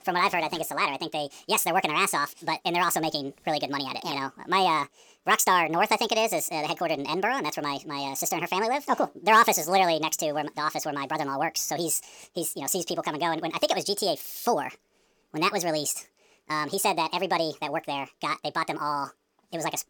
from what I've heard, I think it's the latter. I think they, yes, they're working their ass off, but, and they're also making really good money at it. Yeah. You know, my uh, Rockstar North, I think it is, is uh, the headquartered in Edinburgh. And that's where my, my uh, sister and her family live. Oh, cool. Their office is literally next to where my, the office where my brother-in-law works. So he's, he's you know sees people come and go and when i think it was gta 4 when that was released um, he said that everybody that worked there got they bought them all it was like a